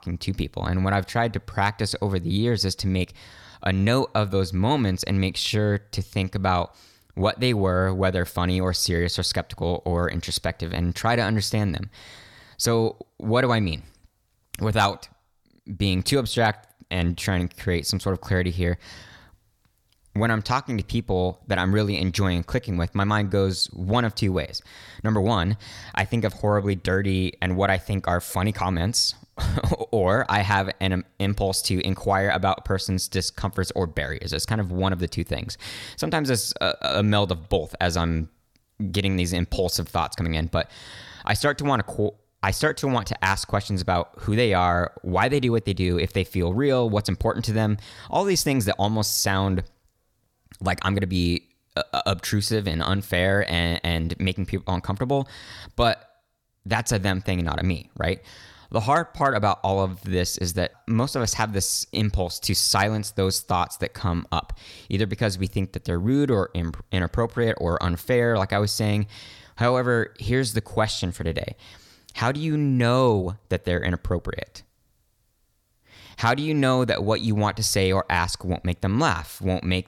to people. And what I've tried to practice over the years is to make a note of those moments and make sure to think about what they were, whether funny or serious or skeptical or introspective, and try to understand them. So, what do I mean? Without being too abstract, and trying to create some sort of clarity here. When I'm talking to people that I'm really enjoying clicking with, my mind goes one of two ways. Number one, I think of horribly dirty and what I think are funny comments, or I have an impulse to inquire about a person's discomforts or barriers. It's kind of one of the two things. Sometimes it's a, a meld of both as I'm getting these impulsive thoughts coming in, but I start to want to. Co- I start to want to ask questions about who they are, why they do what they do, if they feel real, what's important to them, all these things that almost sound like I'm gonna be obtrusive and unfair and, and making people uncomfortable. But that's a them thing and not a me, right? The hard part about all of this is that most of us have this impulse to silence those thoughts that come up, either because we think that they're rude or inappropriate or unfair, like I was saying. However, here's the question for today. How do you know that they're inappropriate? How do you know that what you want to say or ask won't make them laugh, won't